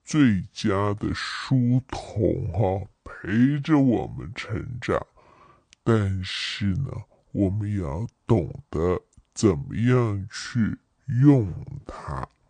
最佳的书童哈，陪着我们成长。但是呢，我们也要懂得怎么样去用它。